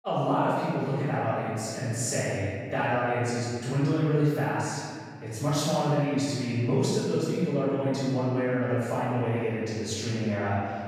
a lot of people look at that audience and say that audience is dwindling really fast. It's much smaller than it used to be. Most of those people are going to, one way or another, find a way to get into the streaming era.